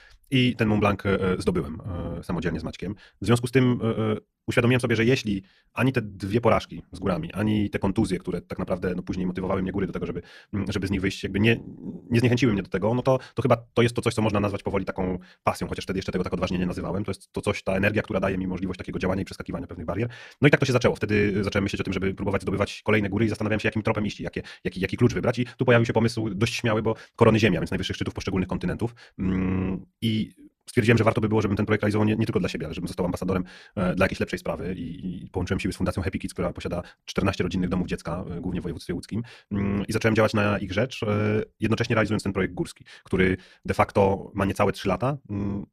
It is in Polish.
I ten Mont Blanc zdobyłem samodzielnie z Maćkiem. W związku z tym uświadomiłem sobie, że jeśli. Ani te dwie porażki z górami, ani te kontuzje, które tak naprawdę no, później motywowały mnie góry do tego, żeby, żeby z nich wyjść, jakby nie, nie zniechęciły mnie do tego, no to, to chyba to jest to coś, co można nazwać powoli taką... Pasją, chociaż wtedy jeszcze tego tak odważnie nie nazywałem. To jest to coś, ta energia, która daje mi możliwość takiego działania i przeskakiwania pewnych barier. No i tak to się zaczęło. Wtedy zacząłem myśleć o tym, żeby próbować zdobywać kolejne góry i zastanawiałem się, jakim tropem iść, i jakie, jaki, jaki klucz wybrać. I tu pojawił się pomysł dość śmiały, bo korony Ziemia, więc najwyższych szczytów poszczególnych kontynentów. Mm, I Stwierdziłem, że warto by było, żebym ten projekt realizował nie, nie tylko dla siebie, ale żebym został ambasadorem e, dla jakiejś lepszej sprawy i, i połączyłem siły z Fundacją Happy Kids, która posiada 14 rodzinnych domów dziecka, e, głównie w województwie łódzkim, e, i zacząłem działać na ich rzecz, e, jednocześnie realizując ten projekt górski, który. De facto ma niecałe trzy lata.